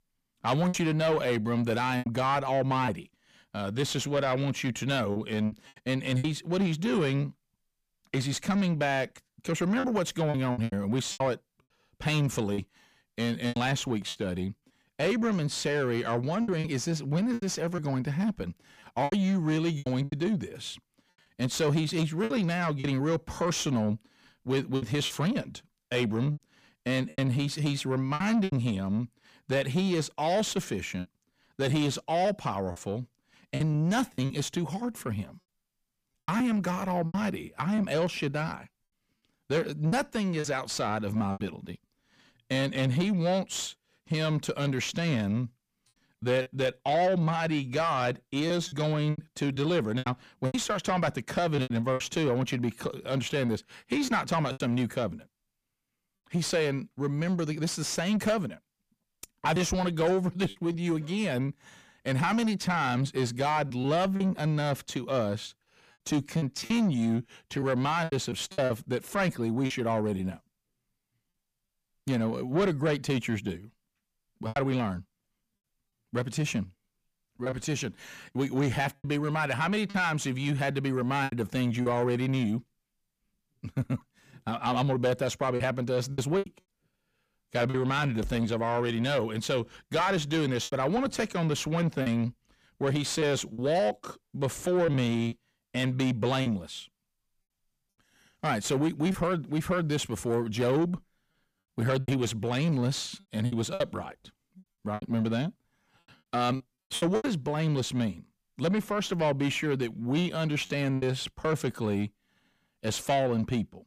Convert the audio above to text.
I want you to know, Abram, that I am God Almighty. Uh, this is what I want you to know. And, and, and he's, what he's doing is he's coming back, because remember what's going on here, and we saw it painfully in, in last week's study. Abram and sarah are wondering, is this when is this ever going to happen? Are you really going to do this? And so he's he's really now getting real personal with, with his friend Abram, and, and he's he's reminding him that he is all sufficient, that he is all powerful, and nothing is too hard for him. I am God Almighty. I am El Shaddai. There nothing is outside of my ability. And and he wants him to understand that that almighty god is going to deliver. Now, when he starts talking about the covenant in verse 2, I want you to be understand this. He's not talking about some new covenant. He's saying remember the, this is the same covenant. I just want to go over this with you again and how many times is god loving enough to us to continue to remind us of stuff that frankly we should already know. You know, what do great teachers do. How do we learn? Repetition, repetition. We, we have to be reminded. How many times have you had to be reminded of things you already knew? I, I'm gonna bet that's probably happened to us this week. Got to be reminded of things I've already know. And so God is doing this. But I want to take on this one thing, where He says, "Walk before Me and be blameless." All right. So we, we've heard we've heard this before. Job, we heard that he was blameless and he was upright right remember that um, so what does blameless mean let me first of all be sure that we understand this perfectly as fallen people